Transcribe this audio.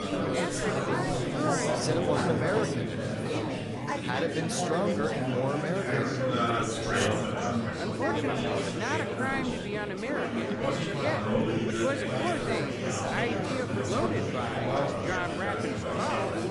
after it had been destroyed. He said it wasn't American enough had it been stronger and more american it would have stood. unfortunately it's not a crime to be un american yet which was of course a idea floated by john raffenscoff